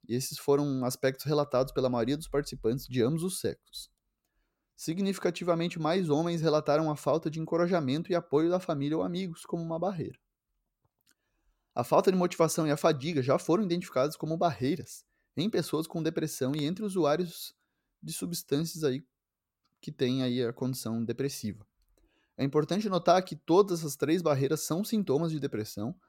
e esses foram aspectos relatados pela maioria dos participantes de ambos os sexos. Significativamente mais homens relataram a falta de encorajamento e apoio da família ou amigos como uma barreira. A falta de motivação e a fadiga já foram identificadas como barreiras em pessoas com depressão e entre usuários de substâncias aí que têm aí a condição depressiva. É importante notar que todas essas três barreiras são sintomas de depressão